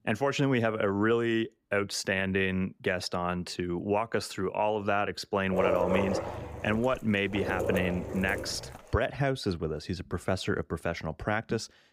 And fortunately, we have a really outstanding guest on to walk us through all of that, explain what it all means, and what may be happening next. Brett House is with us. He's a professor of professional practice